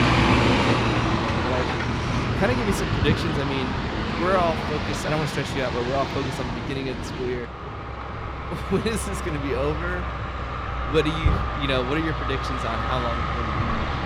you're gonna keep doing great i know it but i kind of give me some predictions i mean we're all focused. I don't want to stress you out, but we're all focused on the beginning of the school year. when is this going to be over? What do you, you know, what are your predictions on how long we're going to be